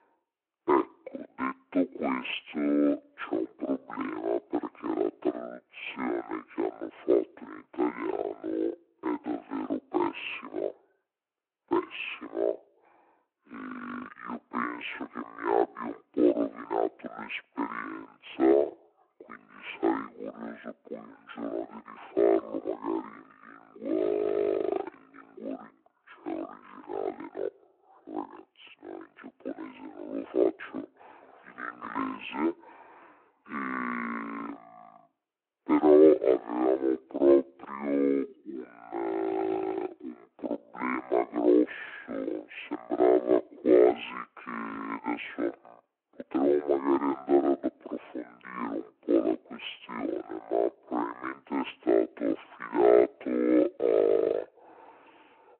Ecco, detto questo c'è un problema perché la traduzione che hanno fatto in italiano è davvero pessima, pessima. E io penso che mi abbia un po' rovinato l'esperienza, quindi sarei curioso poi un giorno di rifarlo magari in lingua, in lingua cioè originale, no ragazzi, no, in giapponese non lo faccio, in inglese. E, però avevamo proprio un, un problema grosso, sembrava quasi che... Adesso potremmo magari andare ad approfondire un po' la questione, ma probabilmente è stato affidato a,